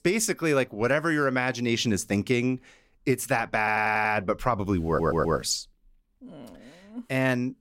basically like whatever your imagination is thinking it's that bad but probably worse mm. and